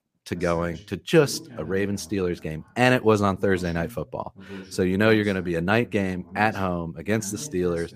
to going to just a Ravens Steelers game and it was on Thursday night football. So you know you're going to be a night game at home against the Steelers.